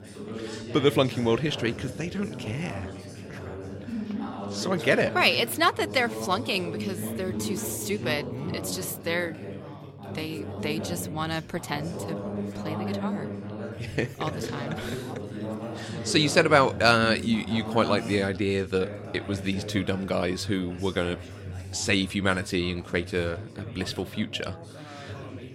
But the flunking world history because they don't care. so I get it. Right. It's not that they're flunking because they're too stupid. Mm. It's just they're they they just want to pretend to play the guitar all the time. so you said about uh, you you quite like the idea that it was these two dumb guys who were going to save humanity and create a, a blissful future